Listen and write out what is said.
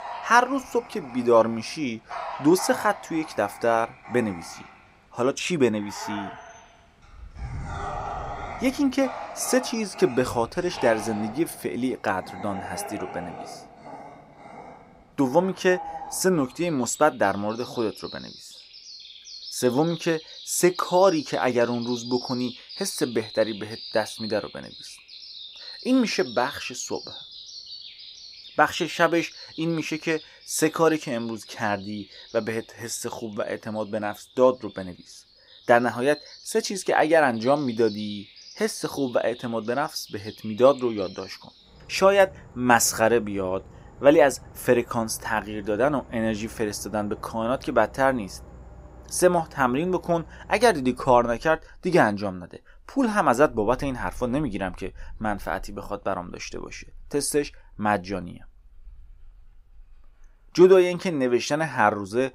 هر روز صبح که بیدار میشی دو سه خط توی یک دفتر بنویسی حالا چی بنویسی یکی اینکه سه چیز که به خاطرش در زندگی فعلی قدردان هستی رو بنویس دومی که سه نکته مثبت در مورد خودت رو بنویس سومی که سه کاری که اگر اون روز بکنی حس بهتری بهت دست میده رو بنویس این میشه بخش صبح بخش شبش این میشه که سه کاری که امروز کردی و بهت حس خوب و اعتماد به نفس داد رو بنویس در نهایت سه چیز که اگر انجام میدادی حس خوب و اعتماد به نفس بهت میداد رو یادداشت کن شاید مسخره بیاد ولی از فرکانس تغییر دادن و انرژی فرستادن به کائنات که بدتر نیست سه ماه تمرین بکن اگر دیدی کار نکرد دیگه انجام نده پول هم ازت بابت این حرفا نمیگیرم که منفعتی بخواد برام داشته باشه تستش مجانیه جدای اینکه نوشتن هر روزه